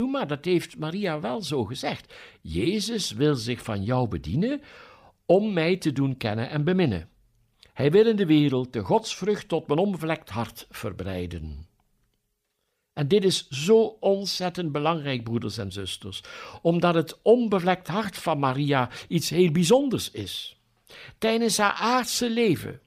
maar dat heeft Maria wel zo gezegd. Jezus wil zich van jou bedienen om mij te doen kennen en beminnen. Hij wil in de wereld de godsvrucht tot mijn omvlekt hart verbreiden. En dit is zo ontzettend belangrijk, broeders en zusters, omdat het onbevlekt hart van Maria iets heel bijzonders is. Tijdens haar aardse leven